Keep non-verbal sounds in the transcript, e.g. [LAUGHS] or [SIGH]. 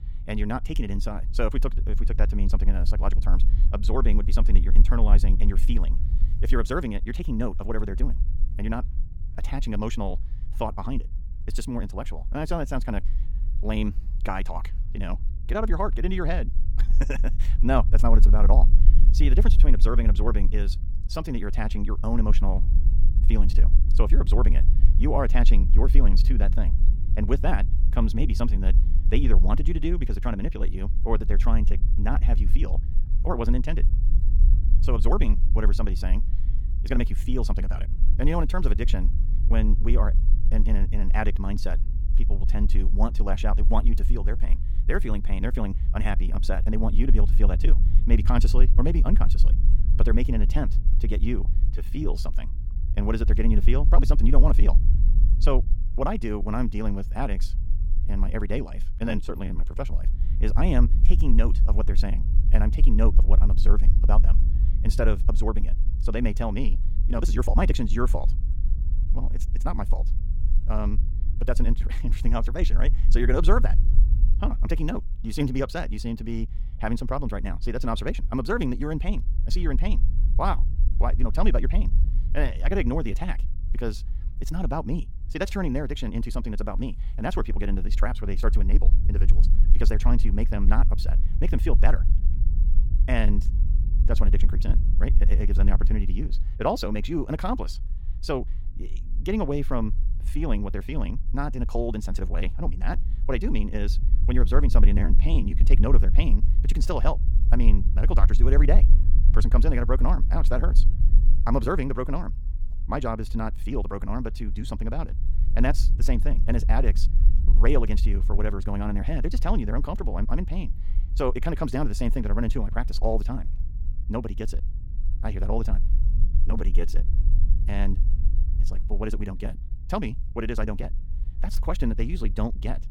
And you're not taking it inside. So if we, took, if we took that to mean something in a psychological terms, absorbing would be something that you're internalizing and you're feeling. If you're observing it, you're taking note of whatever they're doing, and you're not attaching emotional thought behind it. It's just more intellectual. And I know that sounds kind of lame guy talk, you know. Get out of your heart, get into your head. [LAUGHS] no, that's not what it's about at all. See, the difference between observing and absorbing is something that you're attaching your own emotional feelings to. So, if you're absorbing it, you are attaching your feelings to that thing. And with that comes maybe something that they either wanted you to do because they're trying to manipulate you, or that they're trying to not have you feel, or it wasn't intended. So, absorbing whatever somebody's saying is going to make you feel something about it. And you know, in terms of addiction, when we are in, in, an, in an addict mindset, people will tend to want to lash out. They want you to feel their pain. They're feeling pain, they're feeling unhappy, upset, and they want you to be able to feel that too. Maybe consciously or maybe unconsciously, but they're making an attempt to get you to feel something and what is it they're getting you to feel? Probably something you don't want to feel. So what I do when I'm dealing with addicts in my everyday life and then certainly in my professional life is I am taking note of what they're saying and I'm taking note of what I'm observing about them instead of absorbing it. So they may tell me, you know, this is your fault. My addiction is your fault. Well, it's it's not my fault. Um, but that's an inter- interesting observation, right? So you're going to observe that, huh? I'm taking note. You seem to be upset. You seem to be having some problems right now. See, that's an observation. I'm observing that you're in pain. I see you're in pain. Wow, why? You know, tell me about your pain. Uh, I got to ignore the attack because it's not about me. See, that's turning their addiction into something that's about me. And that's where people get into these traps where they start to enable individuals because they're trying to make them not upset, make them feel better. And that's when addiction creeps in, right? It, it gives them the opportunity to use. It also makes you an accomplice. So getting away from feeling what they're feeling, not in a cold and sensitive way, I don't mean that. What I do mean is when you're observing somebody and they're in pain you can take note of their pain but you can still help. I mean medical doctors do it every day. Person comes in they got a broken arm. Ouch, that hurts. I'm observing the broken arm. My job is to not feel the broken arm but to do something about it. And that's the same thing. And as addicts rail against you for whatever is going on in their head, they're just telling you they're uncomfortable. I'm I'm in pain. So, it kind of comes down to the same thing that I run into in my practice all the time. Nobody gets it. I hear that all the time. Nobody gets it. And it's like, well, what is it we don't get? Tell me what it is I don't get. That's the question that they usually don't get